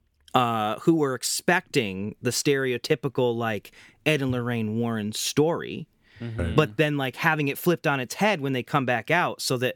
Uh, who were expecting the stereotypical like Ed and Lorraine Warren story, mm-hmm. but then like having it flipped on its head when they come back out, so that